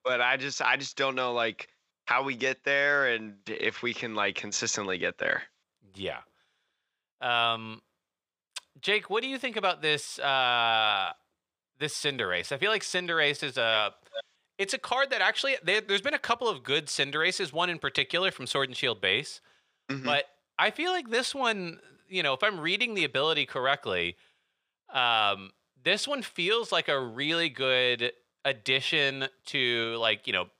but i just i just don't know like how we get there and if we can like consistently get there yeah um Jake, what do you think about this uh this Cinderace? I feel like Cinderace is a it's a card that actually they, there's been a couple of good Cinderaces. One in particular from Sword and Shield Base, mm-hmm. but I feel like this one, you know, if I'm reading the ability correctly, um, this one feels like a really good addition to like you know